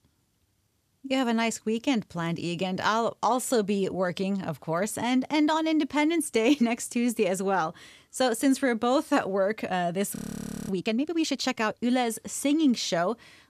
You have a nice weekend planned, Egan. I'll also be working, of course, and, and on Independence Day next Tuesday as well. So, since we're both at work uh, this weekend, maybe we should check out Ule's singing show,